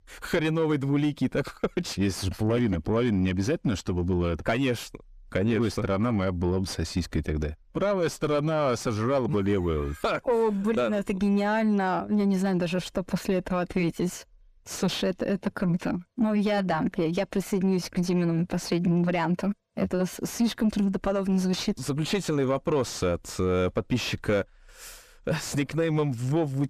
Хреновый двуликий такой. Есть же половина. Половина не обязательно, чтобы было это. Конечно. Конечно. сторона моя была бы сосиской тогда. Правая сторона сожрала бы левую. О, блин, это гениально. Я не знаю даже, что после этого ответить. Слушай, это, это круто. Ну, я, да, я присоединюсь к Диминому последнему варианту. Это слишком трудоподобно звучит. Заключительный вопрос от подписчика с никнеймом Вову